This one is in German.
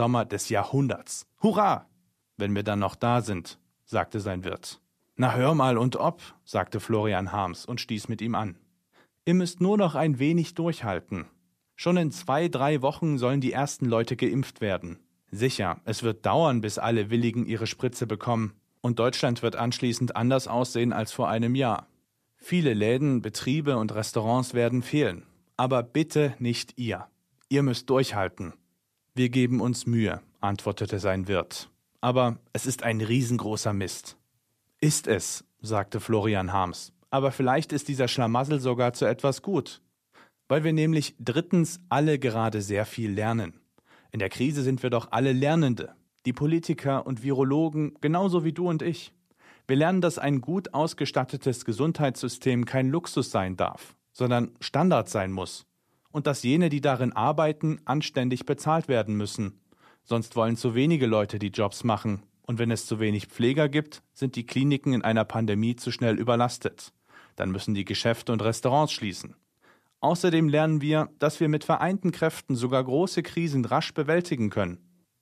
des Jahrhunderts. Hurra! wenn wir dann noch da sind, sagte sein Wirt. Na, hör mal und ob, sagte Florian Harms und stieß mit ihm an. Ihr müsst nur noch ein wenig durchhalten, Schon in zwei, drei Wochen sollen die ersten Leute geimpft werden. Sicher, es wird dauern, bis alle Willigen ihre Spritze bekommen, und Deutschland wird anschließend anders aussehen als vor einem Jahr. Viele Läden, Betriebe und Restaurants werden fehlen. Aber bitte nicht ihr. Ihr müsst durchhalten. Wir geben uns Mühe, antwortete sein Wirt. Aber es ist ein riesengroßer Mist. Ist es, sagte Florian Harms. Aber vielleicht ist dieser Schlamassel sogar zu etwas gut weil wir nämlich drittens alle gerade sehr viel lernen. In der Krise sind wir doch alle Lernende, die Politiker und Virologen, genauso wie du und ich. Wir lernen, dass ein gut ausgestattetes Gesundheitssystem kein Luxus sein darf, sondern Standard sein muss und dass jene, die darin arbeiten, anständig bezahlt werden müssen. Sonst wollen zu wenige Leute die Jobs machen und wenn es zu wenig Pfleger gibt, sind die Kliniken in einer Pandemie zu schnell überlastet. Dann müssen die Geschäfte und Restaurants schließen. Außerdem lernen wir, dass wir mit vereinten Kräften sogar große Krisen rasch bewältigen können,